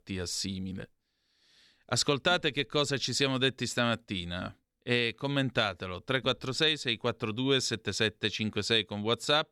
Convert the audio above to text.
simile. Ascoltate che cosa ci siamo detti stamattina e commentatelo. 346-642-7756 con